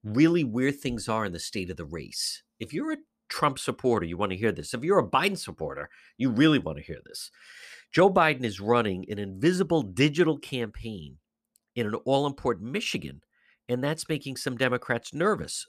really where things are in the state of the race if you're a Trump supporter, you want to hear this. If you're a Biden supporter, you really want to hear this. Joe Biden is running an invisible digital campaign in an all important Michigan, and that's making some Democrats nervous.